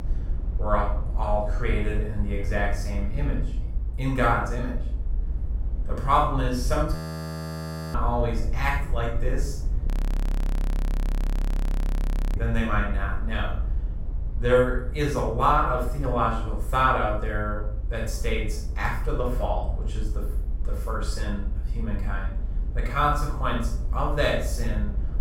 we're all created in the exact same image. In God's image. The problem is sometimes always act like this. then they might not know. There is a lot of theological thought out there that states after the fall, which is the, the first sin of humankind, the consequence of that sin